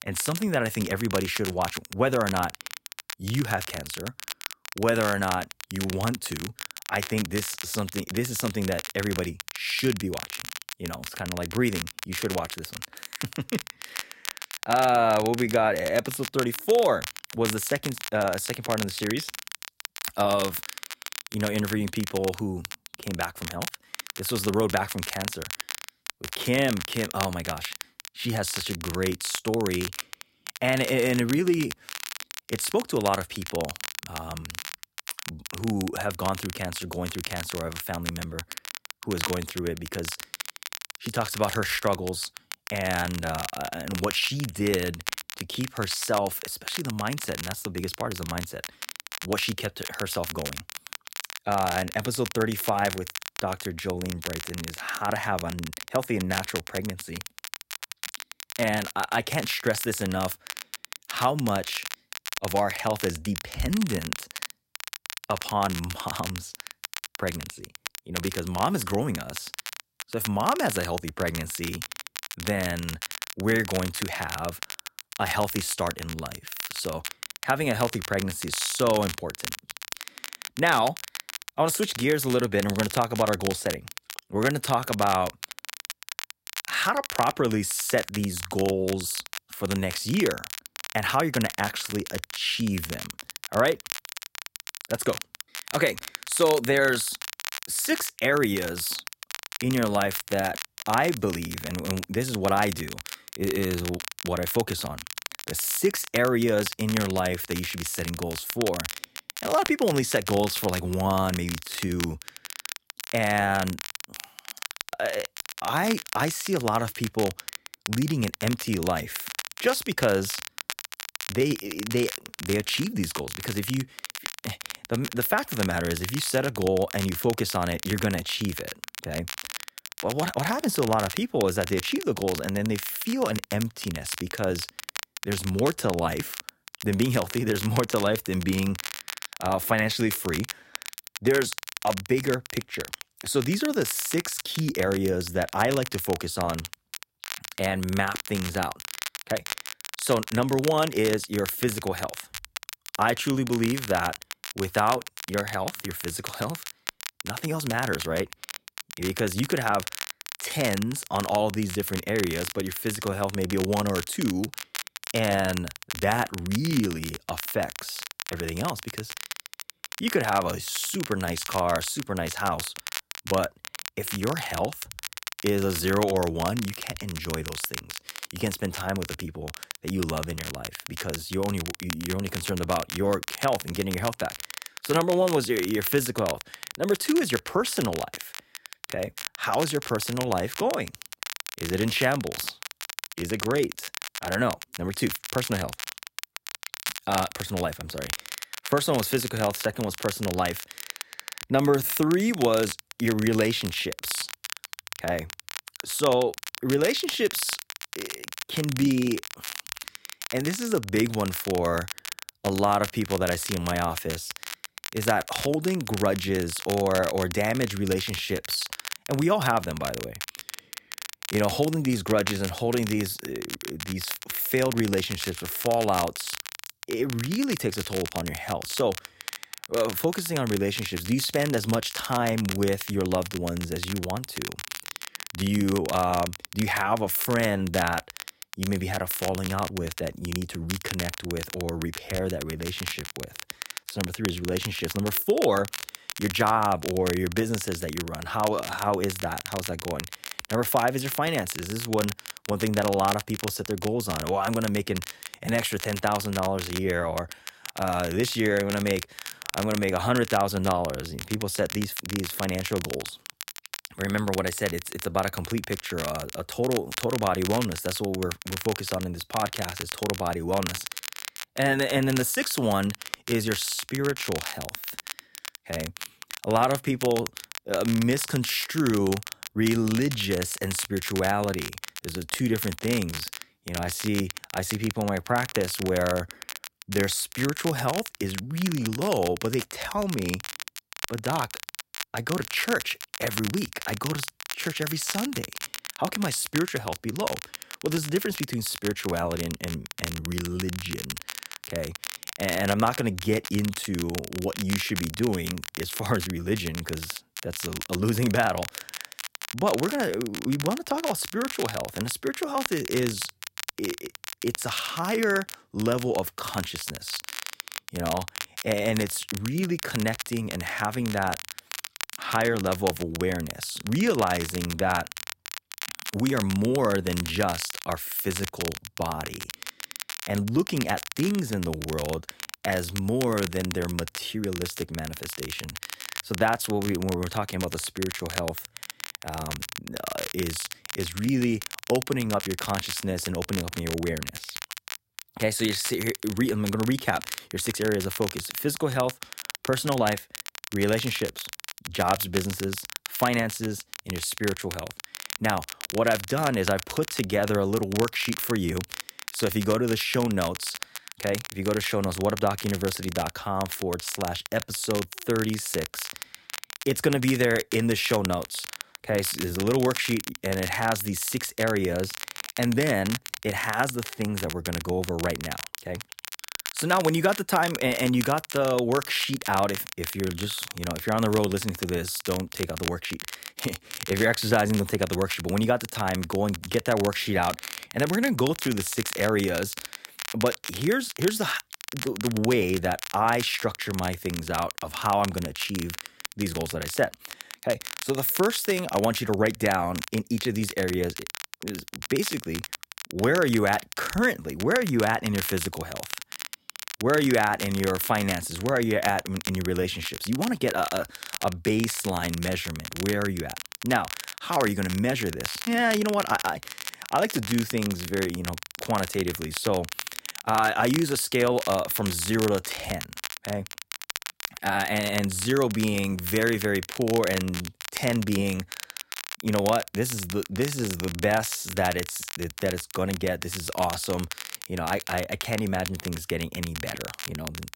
and something that I think everybody should watch. Whether or not you have cancer, whether or not you want to, I think this something this is something that everybody should be watching. You know, it's kind of like breathing. You should watch this one. uh, what well, we got? Episode thirty-four was the second uh, second part in the series of you know interviewing people who came back from health. This was the road back from cancer, with Kim. Kim, oh my gosh, she has such a great story, and it, and it really, it spoke to a lot of people um, who have gone through cancer, going through cancer, or have a family member who is going through it. Because she talks about her struggles and uh, and what she did to keep herself, especially the mindset, and that's the biggest part is the mindset. What she kept herself going. Uh, and episode thirty-five with. Dr. Jolene Brighton is how to have a healthy and natural pregnancy. And I, I can't stress this enough how much of our health is dependent upon mom's pregnancy, you know, because mom is growing us. So if mom has a healthy pregnancy, then we're going to have a healthy start in life. So having a healthy pregnancy is so important. Now, I want to switch gears a little bit and we're gonna talk about our goal setting. We're gonna talk about how to properly set these goals for the next year and how you're gonna actually achieve them. All right. Let's go. Okay, so there's six areas in your life that I believe, and this is what I do, is what I focus on. The six areas in your life that you should be setting goals for and a lot of people only set goals for like one maybe two and i i see a lot of people leading an empty life just because they they they achieve these goals because if you, if you the the fact of the matter is if you set a goal and you focus on it you're going to achieve it okay but what what happens to a lot of people is that they achieve the goals and then they feel an emptiness because there's more to life than being healthy there's more to life than being uh, financially free, there's a bigger picture. So, these are the six key areas that I like to focus on and map things out. Okay. So, number one is your physical health. I truly believe that without your health, your physical health, nothing else matters, right? Because you could have tens on all of these different areas, but your physical health may be a one or a two. And that really affects everything else because. You could have a super nice car, super nice house, but if your health is a zero or a one, you can't enjoy those things. You can't spend time with the people that you love in your life because you're only, you're only concerned about your health and getting your health back. So, number one was your, your physical health. Number two is your personal life. Okay. How is your personal life going? Is it in shambles? Is it great? I don't know. Number two, personal health, uh, personal life, I'm sorry. First one was physical health, second was personal life. Number 3 was your relationships. Okay. So, relationships can be and this is a big one for a lot of people that I see in my office is that holding grudges or or damaged relationships. And we all have them, by the way. You know, holding these grudges and holding these these failed relationships or fallouts it really takes a toll upon your health. So, uh, focusing on relationships, do you spend as much time with your loved ones as you want to? Do you, uh, do you have a friend that you maybe had a falling out with that you need to reconnect with or repair that relationship with? So, number three is relationships. Number four, your job or your businesses that you run. How, how is that? How's that going? number 5 is your finances. This is one one thing that a lot of people set their goals on. Well, oh, I'm going to make an, an extra $10,000 a year or uh, this year I going to make I'm going to make $100,000. People set these these financial goals. But remember what I said it's it's about a complete picture, uh, a total total body wellness. That's what we're, we're focused on in this podcast is total body wellness. And and then the sixth one is your spiritual health. Okay. A lot of people uh, misconstrue Religious and spirituality. There's two different things, you know. I see, I see people in my practice where their spiritual health is really low, but they tell me, "But doc, I go to church every week. I go to church every Sunday. How can my spiritual health be low?" Well, there's a difference between spirituality and and, and religion, okay? And I'm not going to get into what you should be doing as far as religion because that's a, a losing battle. But we're gonna we want to talk about spiritual health, and the spiritual health is it, it's a higher level of consciousness, you know, and it's really connecting and having that higher level of awareness, realizing that we are more than just our physical body, and looking at things in the world as more than their materialistic manifestation. So that's what we when we're talking about the spiritual health. Um, uh, is is really opening up your consciousness and opening up your awareness okay so you're here, re, i'm going to recap your six areas of focus physical health personal life relationships jobs businesses finances and your spiritual health now what i've done is i've put together a little worksheet for you so if you go to the show notes okay if you go to show notes whatupdocuniversity.com forward slash episode 36 it's going to be there in the show notes okay so there's a little worksheet and it has these six areas and then it has the things that we're going to go over right now okay so now when you got the time and you got the worksheet out if, if you're just you know if you're on the road listening to this don't take out the worksheet if you're exercising don't take out the worksheet but when you got the time go and get that worksheet out and then we're going to go through the six areas but here's here's the, the, the way that i structure my things out of how i'm going to achieve these goals that i set okay hey, so the first thing i want you to write down in each of these areas is basically where are you at currently where are you at in your physical health where are you at in your finances where are you at in your relationships you want to get a, a, a baseline measurement where are you at now how are you going to measure this yeah you know what i, I, I like to do things very you know quantitatively so uh, i use a scale uh, from zero to ten okay uh, and, and zero being very very poor and 10 being you know what this is the this is the best that it's that it's gonna get this is awesome you know I, I, I can't imagine things getting any better you know the